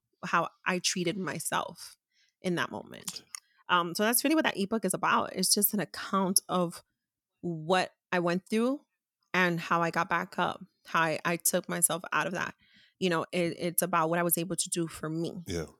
how I treated myself in that moment. Um, so that's really what that ebook is about. It's just an account of what I went through and how I got back up, how I, I took myself out of that. You know, it, it's about what I was able to do for me. Yeah.